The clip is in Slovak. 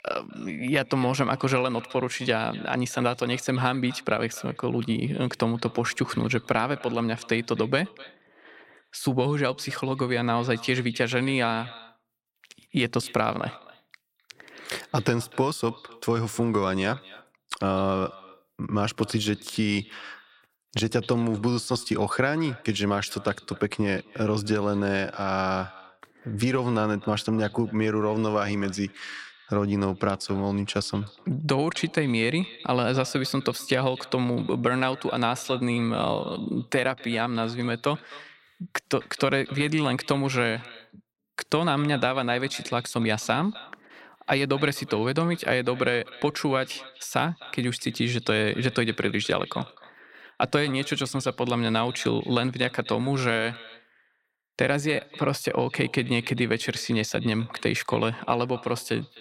ja to môžem akože len odporučiť a ani sa na to nechcem hambiť, práve chcem ako ľudí k tomuto pošťuchnúť, že práve podľa mňa v tejto dobe sú bohužiaľ psychológovia naozaj tiež vyťažení a je to správne. A ten spôsob tvojho fungovania, uh, máš pocit, že ti, že ťa tomu v budúcnosti ochráni, keďže máš to takto pekne rozdelené a vyrovnané, máš tam nejakú mieru rovnováhy medzi rodinou, prácou, voľným časom? Do určitej miery, ale zase by som to vzťahol k tomu burnoutu a následným terapiám, nazvime to, ktoré viedli len k tomu, že kto na mňa dáva najväčší tlak som ja sám a je dobre si to uvedomiť a je dobre počúvať sa, keď už cítiš, že, že to ide príliš ďaleko. A to je niečo, čo som sa podľa mňa naučil len vďaka tomu, že Teraz je proste OK, keď niekedy večer si nesadnem k tej škole, alebo proste